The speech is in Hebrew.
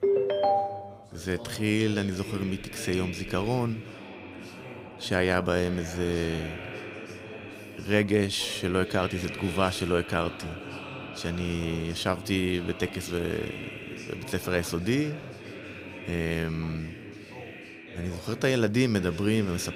זה התחיל, אני זוכר, מטקסי יום זיכרון, שהיה בהם איזה רגש שלא הכרתי, איזה תגובה שלא הכרתי, שאני ישבתי בטקס בבית הספר היסודי, ואני זוכר את הילדים מדברים